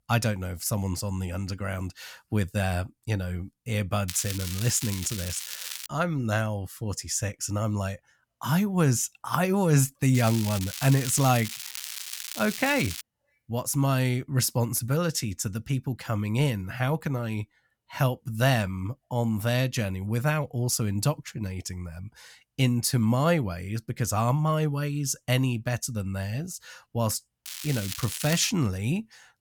I don't know if someone's on the underground with their you know earbuds in and listening to this I'm now 46 and I'm like I was I was the young one and it's like okay what's my responsibility to the people coming in how can I? help them on their journey without also indoctrinating them into my ways because are my ways any better than theirs whilst you know professionally